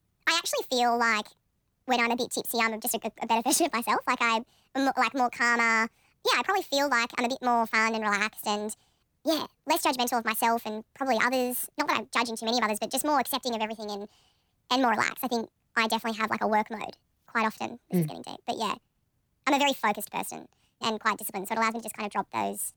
I actually feel like when I'm a bit tipsy, I'm just a, a, a better version of myself. Like I'm mo- like more calmer yeah I probably feel like I'm a bit more fun and relaxed and yeah less judgmental of myself and probably others not that I'm judging too many of others but just more accepting of everything and and more relaxed. I think I definitely have like a work mode quite often this mm. is getting deep but yeah I'm a very focused person and quite disciplined so it allows me to just kind of drop those I